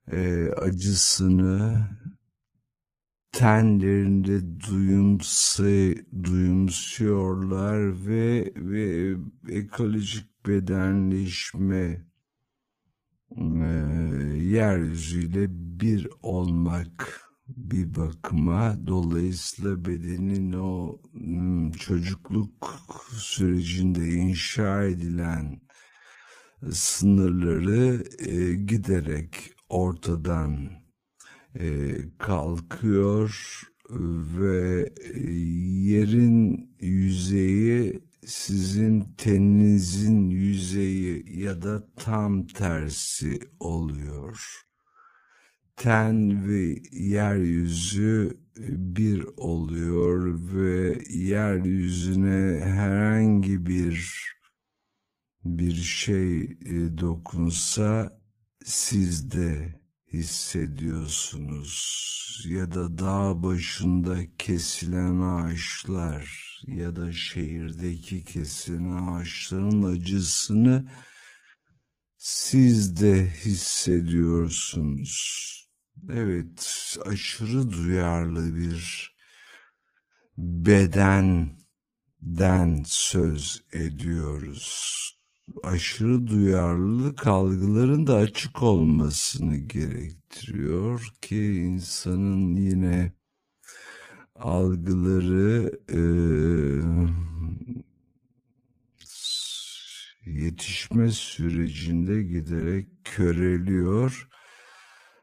acısını Tenlerinde duyums- duyumsuyorlar ve, ve ekolojik bedenleşme e, yeryüzüyle bir olmak bir bakıma. Dolayısıyla bedenin o çocukluk sürecinde inşa edilen sınırları e, giderek ortadan e, kalkıyor ve yerin yüzeyi sizin teninizin yüzeyi ya da tam tersi oluyor. Ten ve yeryüzü bir oluyor ve yeryüzüne herhangi bir bir şey dokunsa siz de hissediyorsunuz ya da dağ başında kesilen ağaçlar ya da şehirdeki kesilen ağaçların acısını siz de hissediyorsunuz evet aşırı duyarlı bir bedenden söz ediyoruz aşırı duyarlılık algıların da açık olmasını gerektiriyor ki insanın yine algıları e, yetişme sürecinde giderek köreliyor